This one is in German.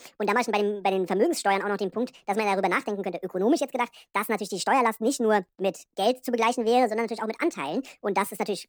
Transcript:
Und da schon bei, bei den Vermögenssteuern auch noch den Punkt, dass man darüber nachdenken könnte, ökonomisch jetzt gedacht, dass natürlich die Steuerlast nicht nur mit Geld zu begleichen wäre, sondern natürlich auch mit Anteilen. Und das ist natürlich,